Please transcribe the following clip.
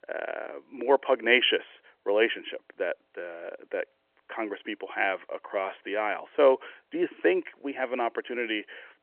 uh, more pugnacious relationship that, uh, that Congress people have across the aisle. So, do you think we have an opportunity